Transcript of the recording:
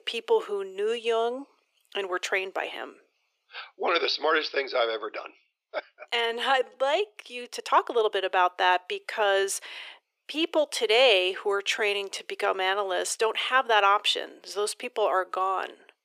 people who knew Jung and were trained by him. One of the smartest things I've ever done. And I'd like you to talk a little bit about that because people today who are training to become analysts don't have that option. Those people are gone,